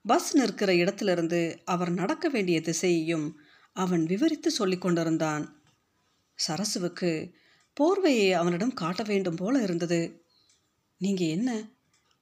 bus நிற்கிற இடத்திலிருந்து அவர் நடக்க வேண்டிய திசையையும் அவன் விவரித்து சொல்லிக் கொண்டிருந்தான் சரசுவுக்கு போர்வையை அவனிடம் காட்ட வேண்டும் போல இருந்தது நீங்க என்ன